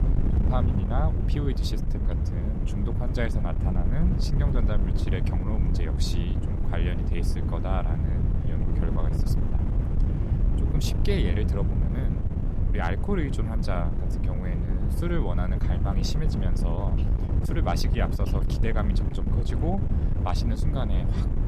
도파민이나 오피오이드 시스템 같은 중독 환자에서 나타나는 신경 전달 물질의 경로 문제 역시 좀 관련이 돼 있을 거다라는 연구 결과가 있었습니다. 조금 쉽게 예를 들어 보면은. 우리 알코올 의존 환자 같은 경우에는 술을 원하는 갈망이 심해지면서 술을 마시기 에 앞서서 기대감이 점점 커지고 마시는 순간에